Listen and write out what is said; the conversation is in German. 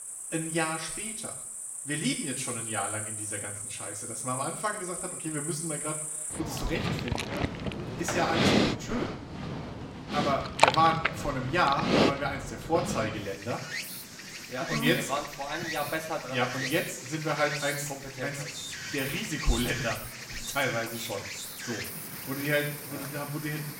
ein Jahr später wir leben jetzt schon ein Jahr lang in dieser ganzen Scheiße dass man am Anfang gesagt hat okay wir müssen mal gerade uns zurechtfinden ist ja alles gut und schön aber wir waren vor einem Jahr waren wir eins der Vorzeigeländer ja und, und jetzt, wir waren vor einem Jahr besser dran ja als und jetzt. jetzt sind wir halt eins der Risikoländer Teilweise schon. So. Wo du, dir halt, wo, ja. du, wo, dir,